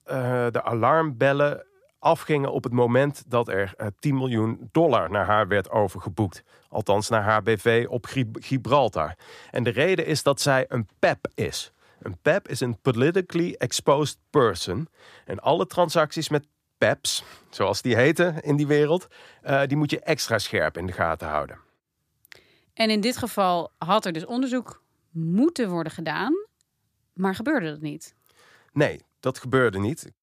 uh, de alarmbellen afgingen op het moment... dat er uh, 10 miljoen dollar naar haar werd overgeboekt. Althans naar haar bv op Gibraltar. En de reden is dat zij een pep is. Een pep is een politically exposed person. En alle transacties met... Peps, zoals die heten in die wereld, uh, die moet je extra scherp in de gaten houden. En in dit geval had er dus onderzoek moeten worden gedaan, maar gebeurde dat niet. Nee, dat gebeurde niet.